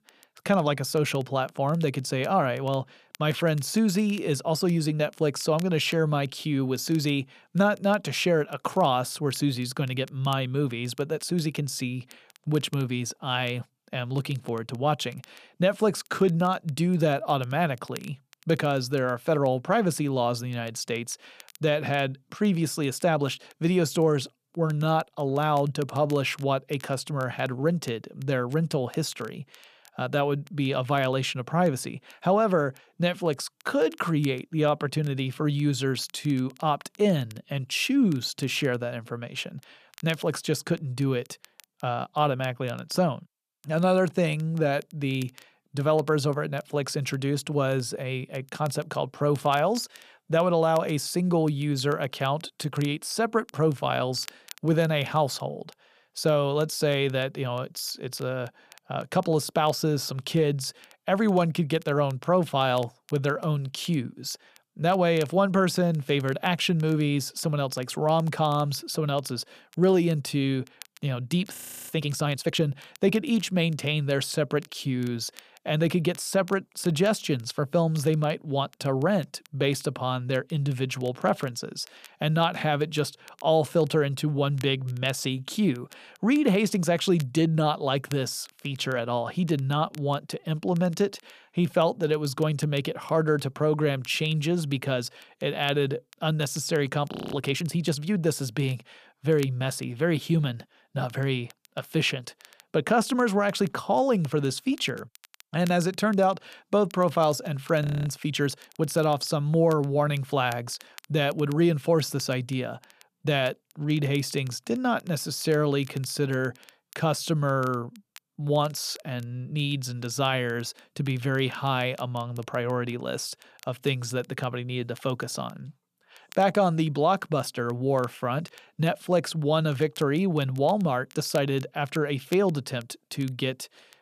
kind of like a social platform. They could say, all right, well, my friend Suzy is also using Netflix, so I'm going to share my queue with Susie, not, not to share it across where Susie's going to get my movies, but that Susie can see which movies I am looking forward to watching. Netflix could not do that automatically. Because there are federal privacy laws in the United States that had previously established video stores were not allowed to publish what a customer had rented, their rental history. Uh, that would be a violation of privacy. However, Netflix could create the opportunity for users to opt in and choose to share that information. Netflix just couldn't do it uh, automatically on its own. Another thing that the developers over at netflix introduced was a, a concept called profiles that would allow a single user account to create separate profiles within a household so let's say that you know it's it's a, a couple of spouses some kids everyone could get their own profile with their own cues that way if one person favored action movies someone else likes rom-coms someone else is really into you know, deep thinking science fiction, they could each maintain their separate cues and they could get separate suggestions for films they might want to rent based upon their individual preferences and not have it just all filter into one big messy queue. Reed Hastings actually did not like this feature at all. He did not want to implement it. He felt that it was going to make it harder to program changes because it added unnecessary complications. He just viewed this as being. Very messy, very human, not very efficient. But customers were actually calling for this feature. And as it turned out, both profiles and friends features would set off some more warning flags that would reinforce this idea that Reed Hastings did not necessarily consider customer wants and needs and desires to be very high among the priority list of things that the company needed to focus on. Back on the blockbuster war front, Netflix won a victory when Walmart decided, after a failed attempt to get